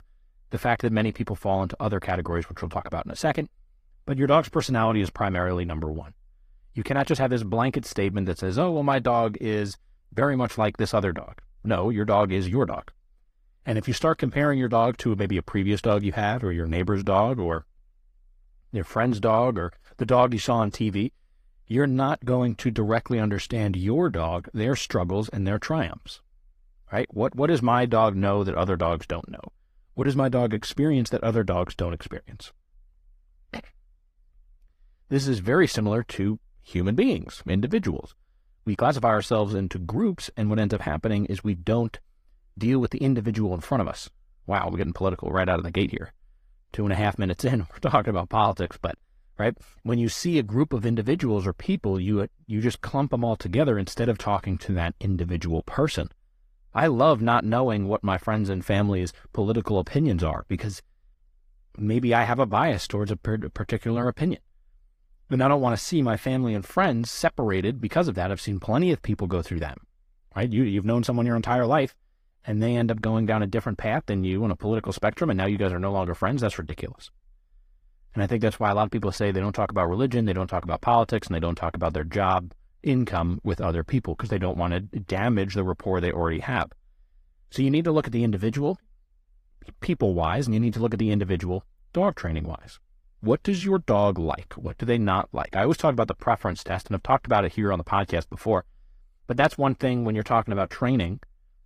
the fact that many people fall into other categories, which we'll talk about in a second. But your dog's personality is primarily number one. You cannot just have this blanket statement that says, "Oh well, my dog is very much like this other dog. No, your dog is your dog. And if you start comparing your dog to maybe a previous dog you had, or your neighbor's dog, or your friend's dog, or the dog you saw on TV, you're not going to directly understand your dog, their struggles and their triumphs. Right? What what does my dog know that other dogs don't know? What does my dog experience that other dogs don't experience? this is very similar to human beings, individuals we classify ourselves into groups and what ends up happening is we don't deal with the individual in front of us wow we're getting political right out of the gate here two and a half minutes in we're talking about politics but right when you see a group of individuals or people you, you just clump them all together instead of talking to that individual person i love not knowing what my friends and family's political opinions are because maybe i have a bias towards a particular opinion and I don't want to see my family and friends separated because of that. I've seen plenty of people go through that. Right? You, you've known someone your entire life, and they end up going down a different path than you on a political spectrum, and now you guys are no longer friends. That's ridiculous. And I think that's why a lot of people say they don't talk about religion, they don't talk about politics, and they don't talk about their job income with other people because they don't want to damage the rapport they already have. So you need to look at the individual, people wise, and you need to look at the individual dog training wise. What does your dog like? What do they not like? I always talk about the preference test, and I've talked about it here on the podcast before. But that's one thing when you're talking about training